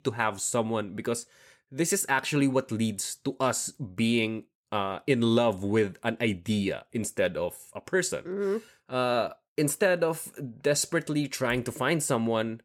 to have someone because this is actually what leads to us being uh, in love with an idea instead of a person. Mm-hmm. Uh, instead of desperately trying to find someone,